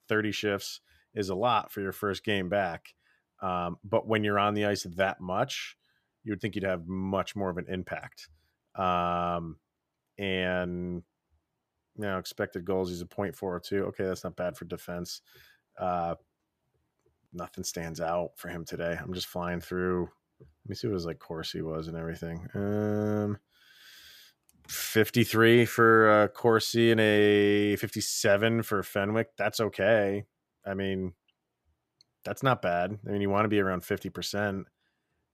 30 shifts is a lot for your first game back um, but when you're on the ice that much you would think you'd have much more of an impact um, and you now, expected goals he's a point four two okay that's not bad for defense uh, nothing stands out for him today i'm just flying through let me see what his like course he was and everything um, Fifty three for Corsi and a fifty seven for Fenwick. That's okay. I mean, that's not bad. I mean, you want to be around fifty percent,